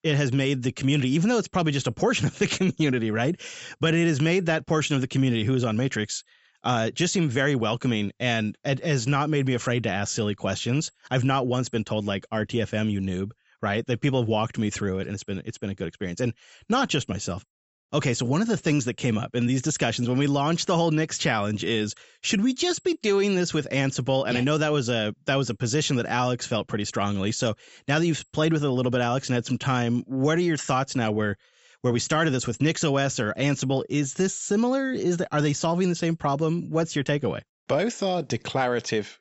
it has made the community even though it's probably just a portion of the community right but it has made that portion of the community who is on matrix uh, just seemed very welcoming and it has not made me afraid to ask silly questions. I've not once been told like RTFM, you noob, right? That people have walked me through it and it's been, it's been a good experience and not just myself. Okay. So one of the things that came up in these discussions when we launched the whole Nix challenge is, should we just be doing this with Ansible? And yeah. I know that was a, that was a position that Alex felt pretty strongly. So now that you've played with it a little bit, Alex, and had some time, what are your thoughts now where, where we started this with NixOS or Ansible. Is this similar? Is, the, are they solving the same problem? What's your takeaway? Both are declarative